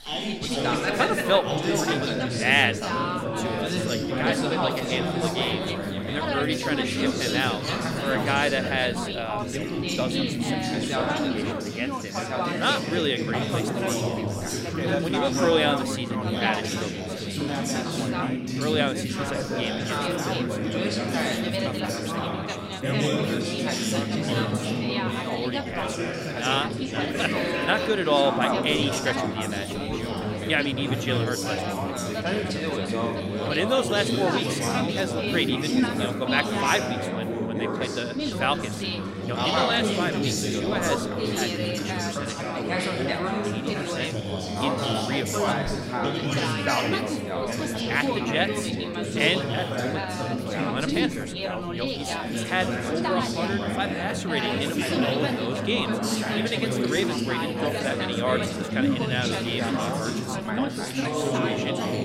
It kind of felt pretty bad for for Tua it's like the guy's played like a handful of games and they're already trying to ship him out for a guy that has uh you know dozens of sexual assault allegations against him not really a great place to be and when you look early on in the season he had his struggles i mean uh, you know early on in the season second game against the bills 25% completion percentage, 13 yards, you know, 40 passer rating. Not, not not good at all by any stretch of the imagination. Yeah, I mean, even Jalen Hurts last week beat beat those numbers out. But in those last four weeks, he has looked great. Even, you know, go back five weeks when when they played the, the Falcons. You know, in the last five weeks, Tua has had completion percentage of over 80% in three of those games against the Falcons at the Jets and at home with the Carolina Panthers. You know, he's he's had over a 105 passer rating in all of those games. Even against the Ravens where he didn't throw for that many yards and was kind of in and out of the game in the emergency thumb issue situation,